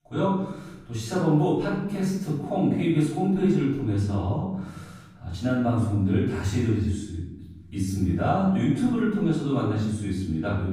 또 시사본부 팟캐스트 콩 KBS 홈페이지를 통해서 지난 방송들 다시 들으실 수 있습니다. 또 유튜브를 통해서도 만나실 수 있습니다.